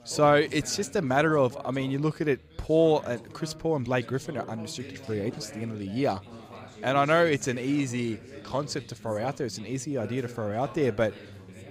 So yeah. it's just a matter of, I mean, you look at it, Paul and Chris Paul and Blake Griffin are unrestricted free agents at the end of the year. And I know it's an easy concept to throw out there, it's an easy idea to throw out there. But